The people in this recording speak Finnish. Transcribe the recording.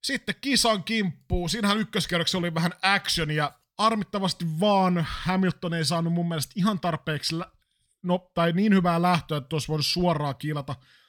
Sitten kisan kimppuu. Siinähän ykköskerroksessa oli vähän actionia. ja armittavasti vaan Hamilton ei saanut mun mielestä ihan tarpeeksi, no tai niin hyvää lähtöä, että olisi voinut suoraan kiilata